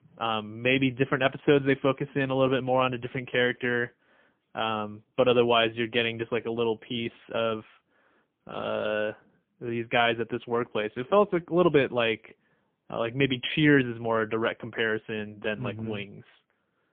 um, maybe different episodes they focus in a little bit more on a different character um, but otherwise you're getting just like a little piece of uh, these guys at this workplace it felt like a little bit like uh, like maybe cheers is more a direct comparison than mm-hmm. like wings